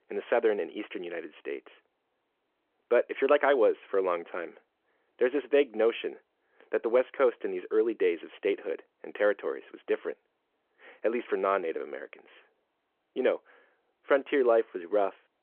in the southern and eastern United States. But if you're like I was for a long time, there's this vague notion. That the West Coast in these early days of statehood and territories was different, at least for non-Native Americans. You know, frontier life was rough,